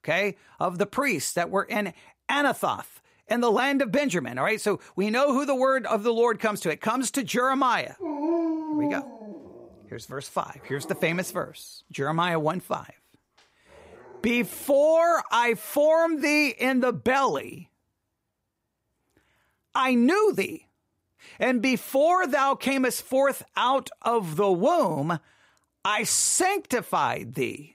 of the priests that were in Anathoth in the land of Benjamin. All right, so we know who the word of the Lord comes to. It comes to Jeremiah. Here we go. Here's verse five. Here's the famous verse, Jeremiah one five. Before I formed thee in the belly, I knew thee. And before thou camest forth out of the womb, I sanctified thee,